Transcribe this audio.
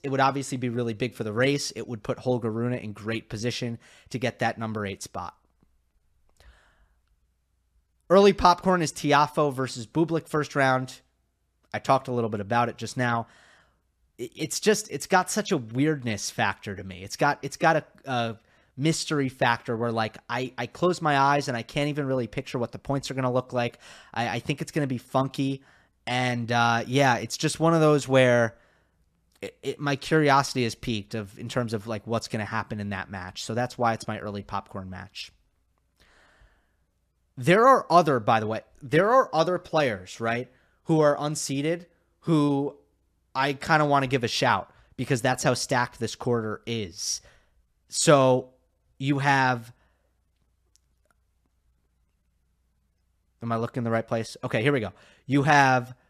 it would obviously be really big for the race. It would put Holger Rune in great position to get that number eight spot. Early popcorn is Tiafo versus Bublick first round. I talked a little bit about it just now. It's just, it's got such a weirdness factor to me. It's got, it's got a, uh, mystery factor where like i i close my eyes and i can't even really picture what the points are gonna look like i, I think it's gonna be funky and uh, yeah it's just one of those where it, it, my curiosity is peaked of in terms of like what's gonna happen in that match so that's why it's my early popcorn match there are other by the way there are other players right who are unseated who i kind of wanna give a shout because that's how stacked this quarter is so you have, am I looking in the right place? Okay, here we go. You have